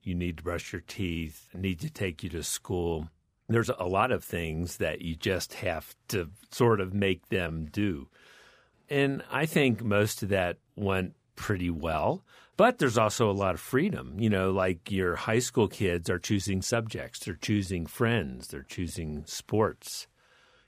you need to brush your teeth need to take you to school there's a lot of things that you just have to sort of make them do and i think most of that went pretty well but there's also a lot of freedom, you know, like your high school kids are choosing subjects, they're choosing friends, they're choosing sports.